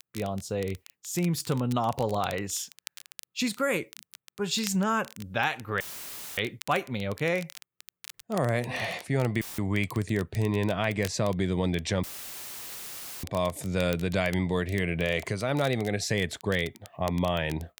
Beyonce seems to monopolize. She's great, but she's not that great. Bite me, okay? All right. If you want to be weak with your opinion, I guess I'll be the one to jump off the the diving board here today. Cause I'm not even going to say it's great on mine.